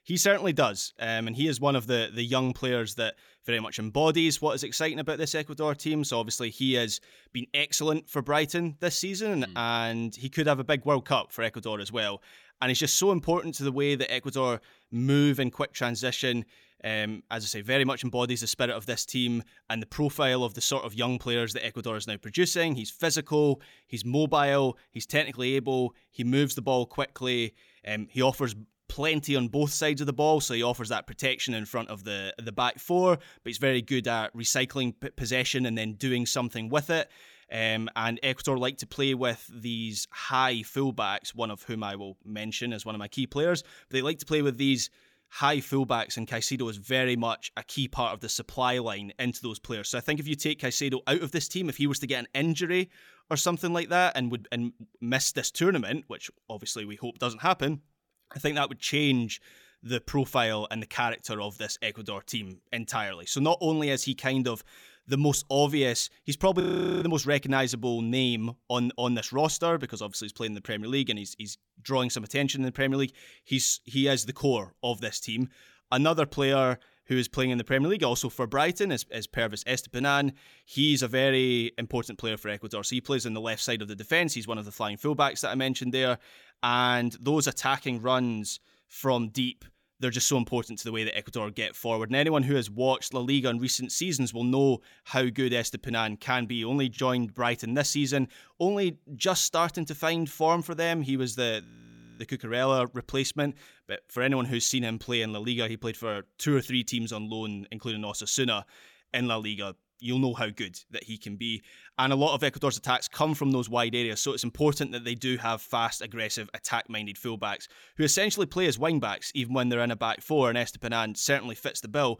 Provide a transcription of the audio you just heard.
he certainly does um, and he is one of the the young players that very much embodies what is exciting about this ecuador team so obviously he has been excellent for brighton this season mm. and he could have a big world cup for ecuador as well and it's just so important to the way that ecuador move in quick transition um, as i say very much embodies the spirit of this team and the profile of the sort of young players that ecuador is now producing he's physical he's mobile he's technically able he moves the ball quickly um, he offers plenty on both sides of the ball so he offers that protection in front of the the back four but he's very good at recycling possession and then doing something with it um and Ecuador like to play with these high fullbacks one of whom I will mention as one of my key players but they like to play with these high fullbacks and Caicedo is very much a key part of the supply line into those players so I think if you take Caicedo out of this team if he was to get an injury or something like that and would and miss this tournament which obviously we hope doesn't happen i think that would change the profile and the character of this ecuador team entirely. so not only is he kind of the most obvious, he's probably the most recognisable name on, on this roster, because obviously he's playing in the premier league and he's he's drawing some attention in the premier league, He's he is the core of this team. another player who is playing in the premier league also for brighton is, is pervis estepanan. he's a very important player for ecuador, so he plays on the left side of the defence. he's one of the flying fullbacks that i mentioned there. And those attacking runs from deep, they're just so important to the way that Ecuador get forward. And anyone who has watched La Liga in recent seasons will know how good Este can be. Only joined Brighton this season, only just starting to find form for them. He was the, the Cucurella replacement. But for anyone who's seen him play in La Liga, he played for two or three teams on loan, including Osasuna in La Liga. You'll know how good that he can be, and a lot of Ecuador's attacks come from those wide areas. So it's important that they do have fast, aggressive, attack-minded fullbacks who essentially play as wingbacks even when they're in a back four. And Esteban certainly fits the bill.